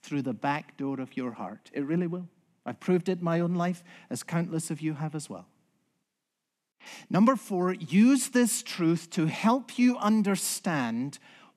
through the back door of your heart. It really will. I've proved it in my own life, as countless of you have as well. Number four, use this truth to help you understand